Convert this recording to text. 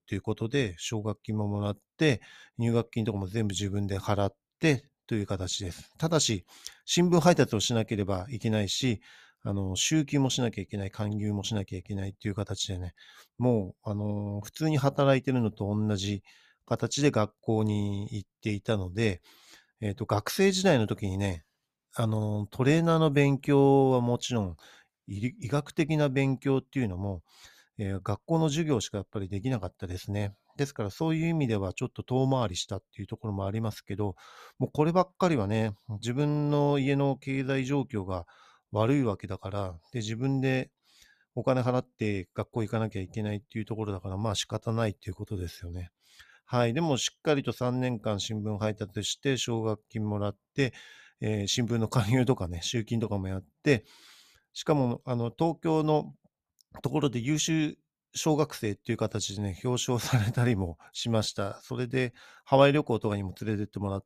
ていうことで、奨学金ももらって、入学金とかも全部自分で払ってという形です。ただし、新聞配達をしなければいけないし、あの、集休もしなきゃいけない、勧誘もしなきゃいけないっていう形でね、もう、あの、普通に働いてるのと同じ形で学校に行っていたので、えっと、学生時代の時にね、あの、トレーナーの勉強はもちろん、医学的な勉強っていうのも、学校の授業しかやっぱりできなかったですね。ですから、そういう意味ではちょっと遠回りしたっていうところもありますけど、もうこればっかりはね、自分の家の経済状況が、悪いわけだから、で、自分でお金払って学校行かなきゃいけないっていうところだから、まあ仕方ないっていうことですよね。はい。でも、しっかりと3年間新聞配達して、奨学金もらって、新聞の勧誘とかね、集金とかもやって、しかも、あの、東京のところで優秀小学生っていう形で表彰されたりもしました。それで、ハワイ旅行とかにも連れてってもら